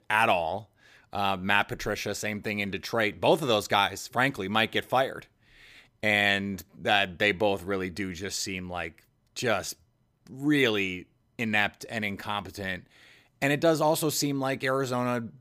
at all. Uh, Matt Patricia, same thing in Detroit. Both of those guys, frankly, might get fired, and that uh, they both really do just seem like just really inept and incompetent. And it does also seem like Arizona